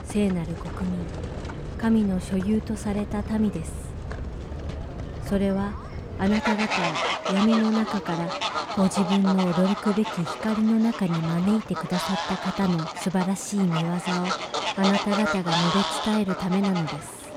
聖なる国民、神の所有とされた民です。それは、あなた方を闇の中から、ご自分の驚くべき光の中に招いてくださった方の素晴らしい見業をあなた方が述べ伝えるためなのです